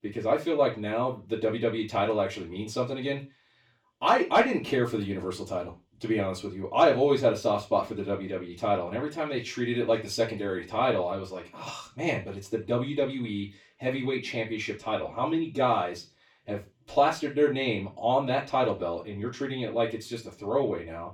because I feel like now the WWE title actually means something again. I I didn't care for the Universal title. To be honest with you, I have always had a soft spot for the WWE title, and every time they treated it like the secondary title, I was like, "Oh man!" But it's the WWE heavyweight championship title. How many guys have plastered their name on that title belt, and you're treating it like it's just a throwaway now?